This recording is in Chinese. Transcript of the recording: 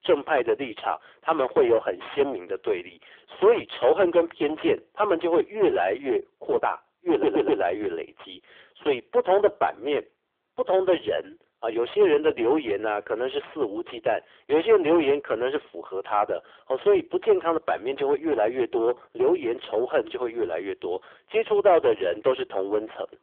正派的立场，他们会有很鲜明的对立，所以仇恨跟偏见，他们就会越来越扩大，越来越累积，所以不同的版面。不同的人啊，有些人的留言呢、啊，可能是肆无忌惮；有些人留言可能是符合他的，所以不健康的版面就会越来越多，留言仇恨就会越来越多，接触到的人都是同温层